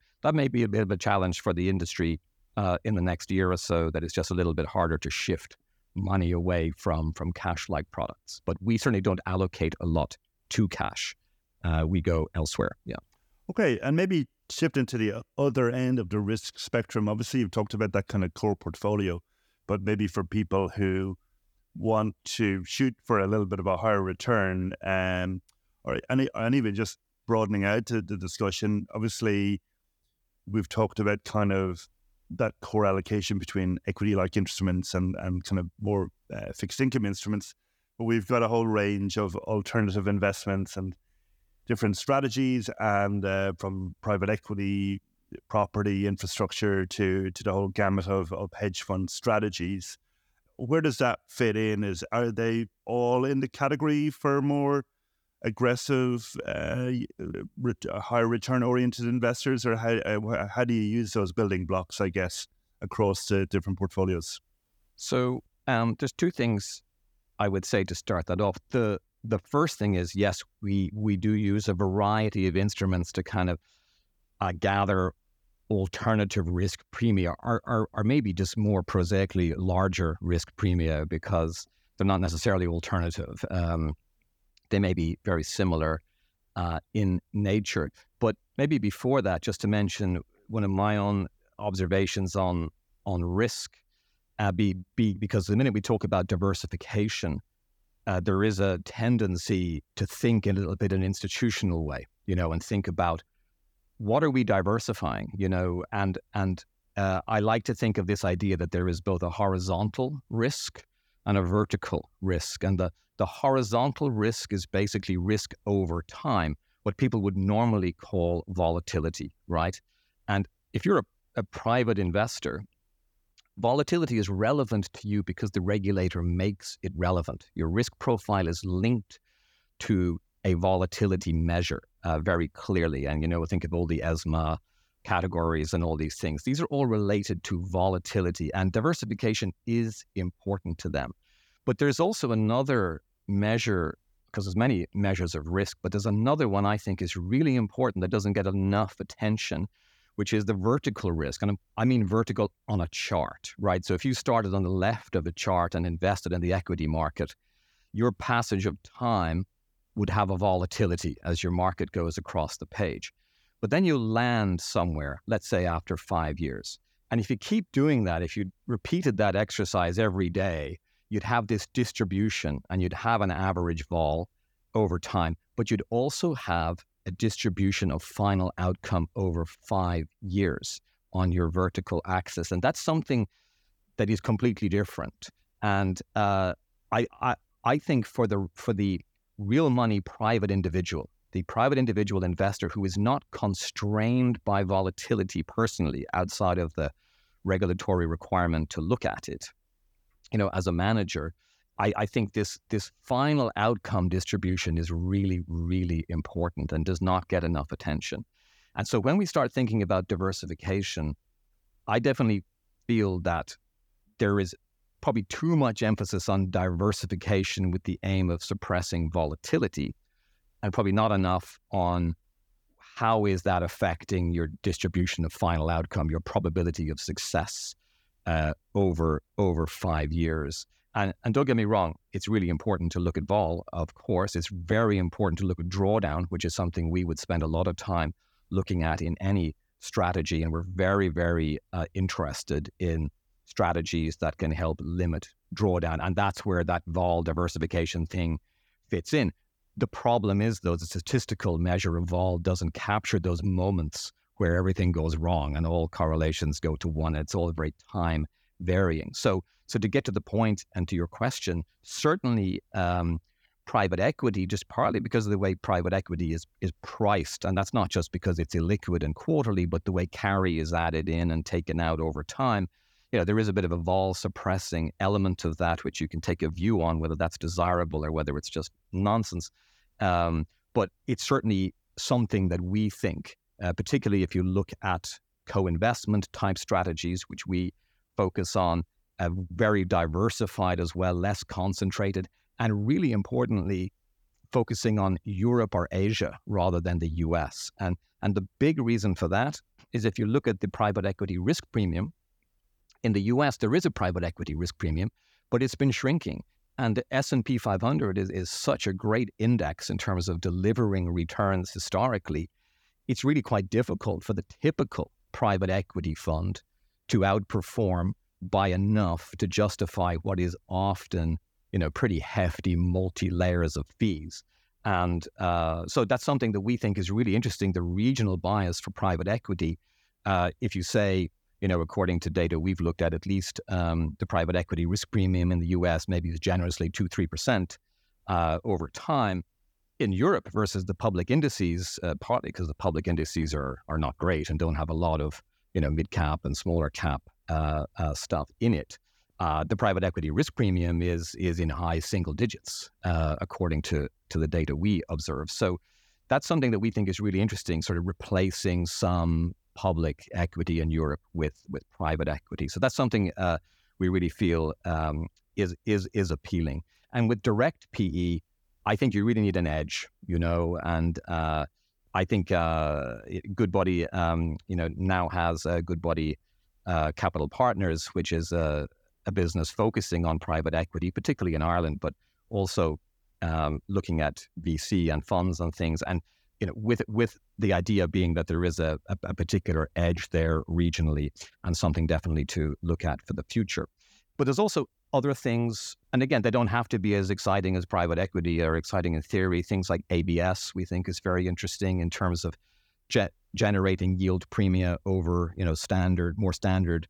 that may be a bit of a challenge for the industry uh, in the next year or so, that it's just a little bit harder to shift money away from from cash like products but we certainly don't allocate a lot to cash uh, we go elsewhere yeah okay and maybe shift into the other end of the risk spectrum obviously you've talked about that kind of core portfolio but maybe for people who want to shoot for a little bit of a higher return and or any and even just broadening out to the discussion obviously we've talked about kind of that core allocation between equity-like instruments and and kind of more uh, fixed income instruments, but we've got a whole range of alternative investments and different strategies, and uh, from private equity, property, infrastructure to to the whole gamut of, of hedge fund strategies. Where does that fit in? Is are they all in the category for more? Aggressive, uh, higher return-oriented investors, or how uh, how do you use those building blocks? I guess across the different portfolios. So, um, there's two things I would say to start that off. the The first thing is, yes, we we do use a variety of instruments to kind of uh, gather alternative risk premia or, or or maybe just more prosaically, larger risk premia because they're not necessarily alternative. Um, they may be very similar uh, in nature. But maybe before that, just to mention one of my own observations on, on risk. Uh, be, be, because the minute we talk about diversification, uh, there is a tendency to think in a little bit in an institutional way, you know, and think about what are we diversifying, you know? And, and uh, I like to think of this idea that there is both a horizontal risk. And a vertical risk. And the, the horizontal risk is basically risk over time, what people would normally call volatility, right? And if you're a, a private investor, volatility is relevant to you because the regulator makes it relevant. Your risk profile is linked to a volatility measure uh, very clearly. And, you know, think of all the ESMA categories and all these things. these are all related to volatility and diversification is important to them. But there's also another measure, because there's many measures of risk, but there's another one I think is really important that doesn't get enough attention, which is the vertical risk. And I mean vertical on a chart, right? So if you started on the left of the chart and invested in the equity market, your passage of time would have a volatility as your market goes across the page. But then you land somewhere, let's say after five years. And if you keep doing that, if you repeated that exercise every day, you'd have this distribution and you'd have an average vol over time. But you'd also have a distribution of final outcome over five years on your vertical axis. And that's something that is completely different. And uh, I, I, I think for the, for the real money private individual, the private individual investor who is not constrained by volatility personally outside of the regulatory requirement to look at it, you know, as a manager, I, I think this, this final outcome distribution is really, really important and does not get enough attention. And so when we start thinking about diversification, I definitely feel that there is probably too much emphasis on diversification with the aim of suppressing volatility and probably not enough on how is that affecting your distribution of final outcome your probability of success uh, over, over five years and, and don't get me wrong it's really important to look at vol of course it's very important to look at drawdown which is something we would spend a lot of time looking at in any strategy and we're very very uh, interested in strategies that can help limit drawdown and that's where that vol diversification thing fits in the problem is though, the statistical measure of all doesn't capture those moments where everything goes wrong and all correlations go to one. It's all great time varying. So so to get to the point and to your question, certainly um private equity, just partly because of the way private equity is is priced, and that's not just because it's illiquid and quarterly, but the way carry is added in and taken out over time. You know, there is a bit of a vol suppressing element of that, which you can take a view on whether that's desirable or whether it's just nonsense. Um, but it's certainly something that we think, uh, particularly if you look at co investment type strategies, which we focus on, uh, very diversified as well, less concentrated, and really importantly, focusing on Europe or Asia rather than the US. And And the big reason for that is if you look at the private equity risk premium. In the U.S., there is a private equity risk premium, but it's been shrinking. And the S&P 500 is, is such a great index in terms of delivering returns historically. It's really quite difficult for the typical private equity fund to outperform by enough to justify what is often, you know, pretty hefty multi layers of fees. And uh, so that's something that we think is really interesting: the regional bias for private equity. Uh, if you say. You know, according to data we've looked at, at least um, the private equity risk premium in the U.S. maybe is generously two three percent over time in Europe versus the public indices. Uh, partly because the public indices are are not great and don't have a lot of you know mid cap and smaller cap uh, uh, stuff in it, uh, the private equity risk premium is is in high single digits uh, according to to the data we observe. So that's something that we think is really interesting, sort of replacing some public equity in Europe with with private equity. So that's something uh we really feel um, is is is appealing. And with direct PE, I think you really need an edge, you know, and uh, I think uh Goodbody um you know now has a Goodbody uh Capital Partners which is a a business focusing on private equity particularly in Ireland but also um, looking at VC and funds and things and you know with with the idea being that there is a, a particular edge there regionally and something definitely to look at for the future. But there's also other things, and again, they don't have to be as exciting as private equity or exciting in theory. Things like ABS, we think is very interesting in terms of ge- generating yield premia over you know standard more standard